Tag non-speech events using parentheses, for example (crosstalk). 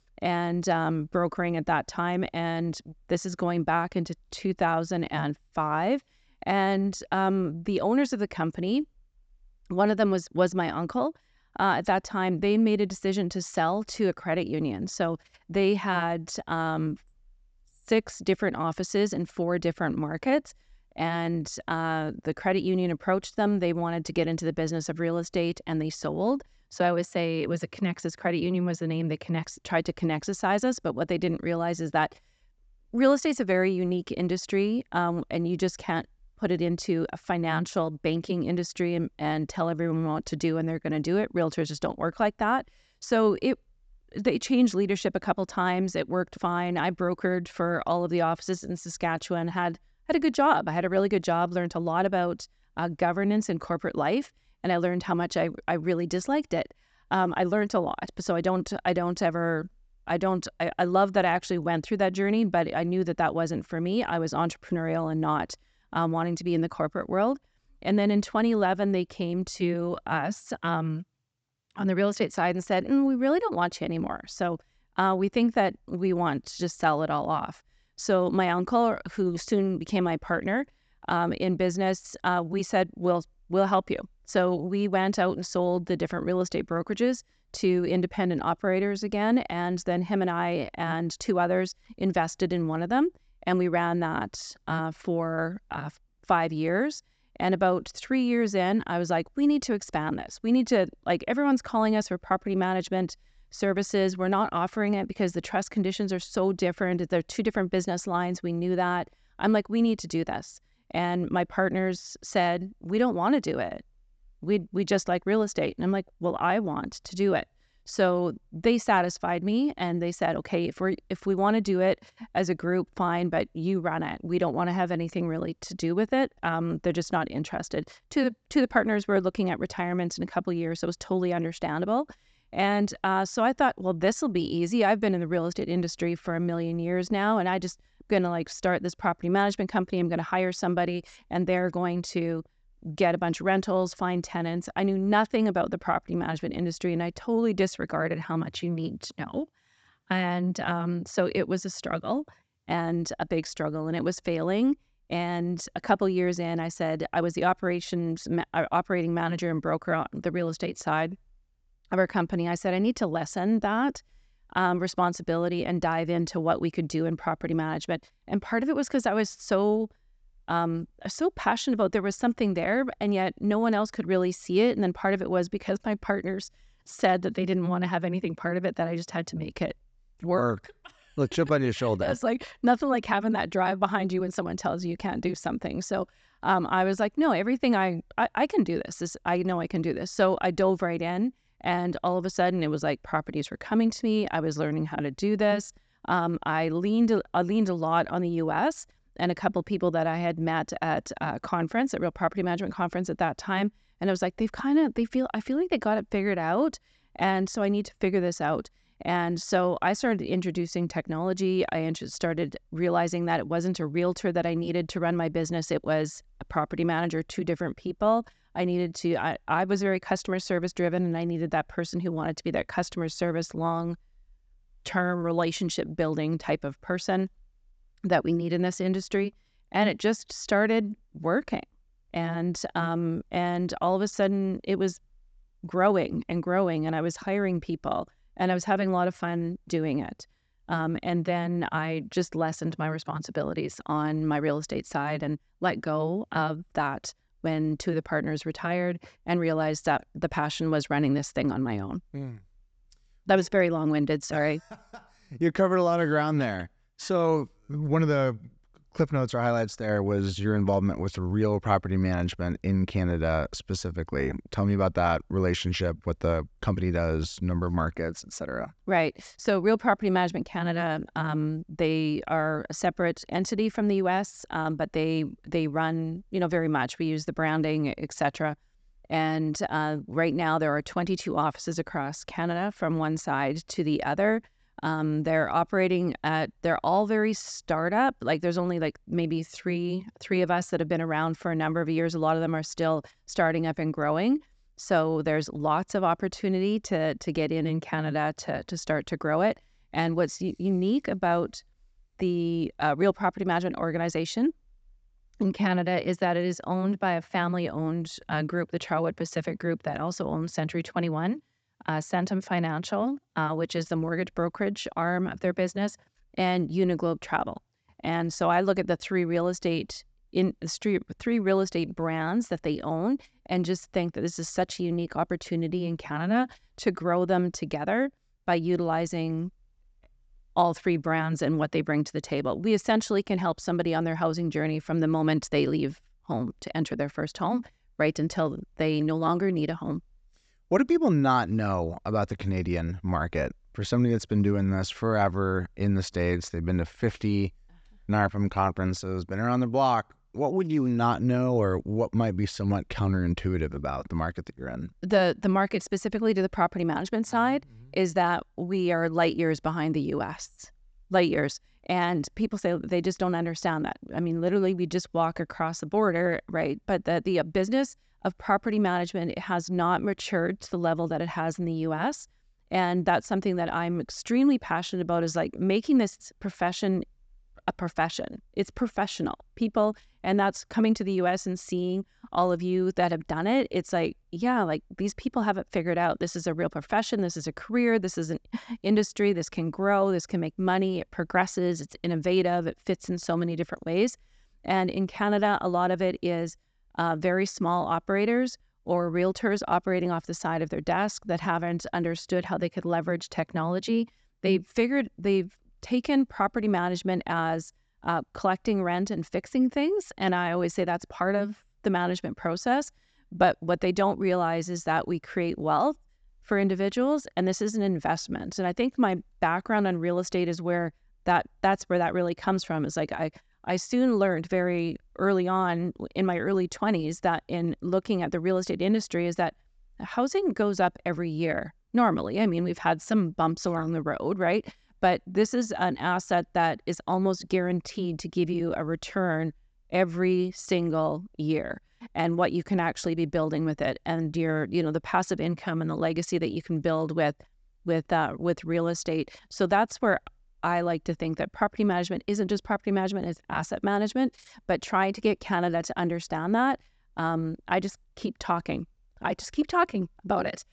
and um, brokering at that time and this is going back into 2005 mm-hmm. And um, the owners of the company, one of them was, was my uncle. Uh, at that time, they made a decision to sell to a credit union. So they had um, six different offices in four different markets. And uh, the credit union approached them. They wanted to get into the business of real estate and they sold. So I would say it was a Conexus Credit Union, was the name they connex- tried to Conexusize us. But what they didn't realize is that real estate is a very unique industry um, and you just can't. Put it into a financial yeah. banking industry and, and tell everyone what to do and they're going to do it. Realtors just don't work like that. So it they changed leadership a couple times. It worked fine. I brokered for all of the offices in Saskatchewan. had had a good job. I had a really good job. Learned a lot about uh, governance and corporate life. And I learned how much I I really disliked it. Um, I learned a lot. so I don't I don't ever I don't I, I love that I actually went through that journey. But I knew that that wasn't for me. I was entrepreneurial and not. Um, wanting to be in the corporate world, and then in 2011 they came to us um, on the real estate side and said, mm, "We really don't want you anymore." So uh, we think that we want to just sell it all off. So my uncle, who soon became my partner um, in business, uh, we said, "We'll will help you." So we went out and sold the different real estate brokerages to independent operators again, and then him and I and two others invested in one of them. And we ran that uh, for uh, five years. And about three years in, I was like, we need to expand this. We need to, like, everyone's calling us for property management services. We're not offering it because the trust conditions are so different. They're two different business lines. We knew that. I'm like, we need to do this. And my partners said, we don't want to do it. We, we just like real estate. And I'm like, well, I want to do it. So they satisfied me and they said okay if we if we want to do it as a group fine but you run it we don't want to have anything really to do with it um they're just not interested to the, to the partners we're looking at retirements in a couple of years so it was totally understandable and uh, so I thought well this will be easy I've been in the real estate industry for a million years now and I just going to like start this property management company I'm going to hire somebody and they're going to get a bunch of rentals, find tenants. I knew nothing about the property management industry and I totally disregarded how much you need to know. and um so it was a struggle and a big struggle and it was failing. and a couple years in I said I was the operations operating manager and broker on the real estate side of our company. I said I need to lessen that um, responsibility and dive into what we could do in property management and part of it was because I was so, I um, was so passionate about there was something there and yet no one else could really see it. And then part of it was because my partners said that they didn't want to have anything part of it, that I just had to make it work. Look, well, chip (laughs) on your shoulder. It's like nothing like having that drive behind you when someone tells you you can't do something. So um, I was like, no, everything I, I, I can do this. this. I know I can do this. So I dove right in and all of a sudden it was like properties were coming to me. I was learning how to do this. Um, I leaned, I leaned a lot on the U.S., and a couple people that I had met at a conference, at Real Property Management Conference at that time. And I was like, they've kind of, they feel, I feel like they got it figured out. And so I need to figure this out. And so I started introducing technology. I started realizing that it wasn't a realtor that I needed to run my business, it was a property manager, two different people. I needed to, I, I was very customer service driven, and I needed that person who wanted to be that customer service, long term relationship building type of person. That we need in this industry. And it just started working. And um, and all of a sudden, it was growing and growing. And I was hiring people and I was having a lot of fun doing it. Um, and then I just lessened my responsibilities on my real estate side and let go of that when two of the partners retired and realized that the passion was running this thing on my own. Mm. That was very long winded. Sorry. (laughs) you covered a lot of ground there so one of the clip notes or highlights there was your involvement with real property management in canada specifically tell me about that relationship what the company does number of markets et cetera. right so real property management canada um, they are a separate entity from the us um, but they they run you know very much we use the branding et cetera. and uh, right now there are 22 offices across canada from one side to the other um, They're operating at. They're all very startup. Like there's only like maybe three three of us that have been around for a number of years. A lot of them are still starting up and growing. So there's lots of opportunity to to get in in Canada to to start to grow it. And what's u- unique about the uh, real property management organization in Canada is that it is owned by a family owned uh, group, the Charwood Pacific Group, that also owns Century Twenty One. Uh, Centum Financial, uh, which is the mortgage brokerage arm of their business, and Uniglobe Travel, and so I look at the three real estate in st- three real estate brands that they own, and just think that this is such a unique opportunity in Canada to grow them together by utilizing all three brands and what they bring to the table. We essentially can help somebody on their housing journey from the moment they leave home to enter their first home, right until they no longer need a home. What do people not know about the Canadian market for somebody that's been doing this forever in the states? They've been to fifty NARPM conferences, been around the block. What would you not know, or what might be somewhat counterintuitive about the market that you're in? The the market specifically to the property management side mm-hmm. is that we are light years behind the U.S. Light years, and people say they just don't understand that. I mean, literally, we just walk across the border, right? But the the business. Of property management, it has not matured to the level that it has in the US. And that's something that I'm extremely passionate about is like making this profession a profession. It's professional. People, and that's coming to the US and seeing all of you that have done it. It's like, yeah, like these people haven't figured out this is a real profession. This is a career. This is an industry. This can grow. This can make money. It progresses. It's innovative. It fits in so many different ways. And in Canada, a lot of it is. Uh, very small operators or realtors operating off the side of their desk that haven't understood how they could leverage technology. They figured they've taken property management as uh, collecting rent and fixing things. And I always say that's part of the management process. But what they don't realize is that we create wealth for individuals and this is an investment. And I think my background on real estate is where that that's where that really comes from is like I i soon learned very early on in my early 20s that in looking at the real estate industry is that housing goes up every year normally i mean we've had some bumps along the road right but this is an asset that is almost guaranteed to give you a return every single year and what you can actually be building with it and your you know the passive income and the legacy that you can build with with uh with real estate so that's where I like to think that property management isn't just property management; it's asset management. But trying to get Canada to understand that, um, I just keep talking. I just keep talking about it